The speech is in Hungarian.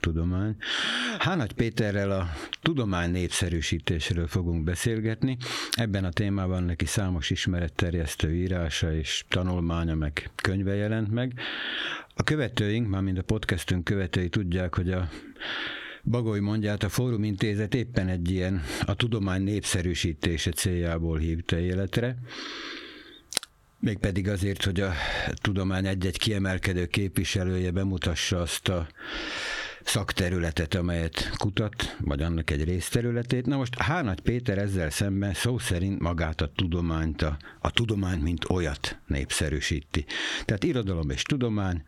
Hánagy Péterrel a tudomány népszerűsítésről fogunk beszélgetni. Ebben a témában neki számos ismeretterjesztő írása és tanulmánya meg könyve jelent meg. A követőink, már mind a podcastünk követői tudják, hogy a Bagoly mondját, a Fórumintézet éppen egy ilyen a tudomány népszerűsítése céljából hívta életre. Mégpedig azért, hogy a tudomány egy-egy kiemelkedő képviselője bemutassa azt a szakterületet, amelyet kutat, vagy annak egy részterületét. Na most Hánagy Péter ezzel szemben szó szerint magát a tudományt, a, a tudományt, mint olyat népszerűsíti. Tehát irodalom és tudomány,